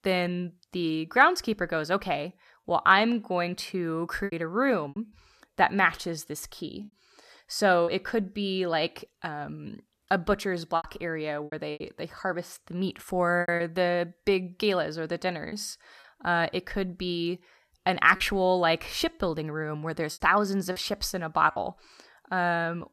then the groundskeeper goes, okay well i'm going to create a room that matches this key so it could be like um, a butcher's block area where they, they harvest the meat for the big galas or the dinners uh, it could be an actual like shipbuilding room where there's thousands of ships in a bottle um,